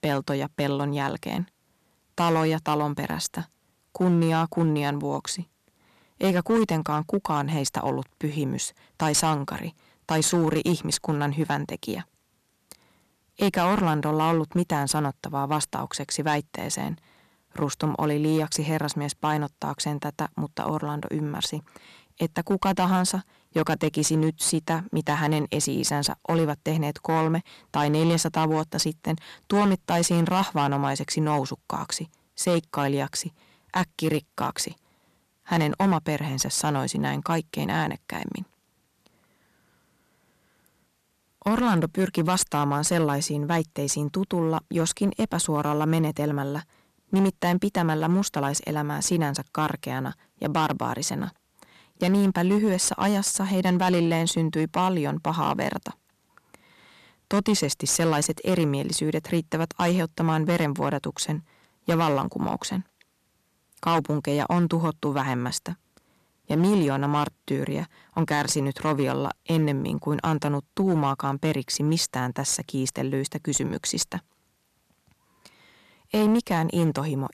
peltoja pellon jälkeen. Taloja talon perästä. Kunniaa kunnian vuoksi eikä kuitenkaan kukaan heistä ollut pyhimys tai sankari tai suuri ihmiskunnan hyväntekijä. Eikä Orlandolla ollut mitään sanottavaa vastaukseksi väitteeseen. Rustum oli liiaksi herrasmies painottaakseen tätä, mutta Orlando ymmärsi, että kuka tahansa, joka tekisi nyt sitä, mitä hänen esiisänsä olivat tehneet kolme tai neljäsataa vuotta sitten, tuomittaisiin rahvaanomaiseksi nousukkaaksi, seikkailijaksi, äkkirikkaaksi – hänen oma perheensä sanoisi näin kaikkein äänekkäimmin. Orlando pyrki vastaamaan sellaisiin väitteisiin tutulla, joskin epäsuoralla menetelmällä, nimittäin pitämällä mustalaiselämää sinänsä karkeana ja barbaarisena, ja niinpä lyhyessä ajassa heidän välilleen syntyi paljon pahaa verta. Totisesti sellaiset erimielisyydet riittävät aiheuttamaan verenvuodatuksen ja vallankumouksen. Kaupunkeja on tuhottu vähemmästä, ja miljoona marttyyriä on kärsinyt roviolla ennemmin kuin antanut tuumaakaan periksi mistään tässä kiistellyistä kysymyksistä. Ei mikään intohimo